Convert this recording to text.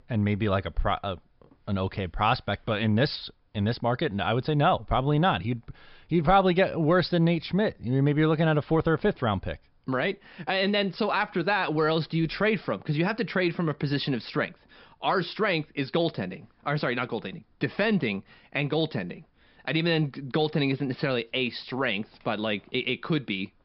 and maybe like a, pro, a an okay prospect. But in this in this market, I would say no, probably not. He'd he'd probably get worse than Nate Schmidt. Maybe you're looking at a fourth or a fifth round pick, right? And then so after that, where else do you trade from? Because you have to trade from a position of strength. Our strength is goaltending. i sorry, not goaltending, defending and goaltending. And even then, goaltending isn't necessarily a strength, but like it, it could be.